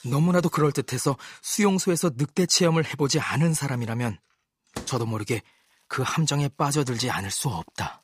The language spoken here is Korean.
너무나도 그럴듯해서 수용소에서 늑대 체험을 해보지 않은 사람이라면 저도 모르게 그 함정에 빠져들지 않을 수 없다.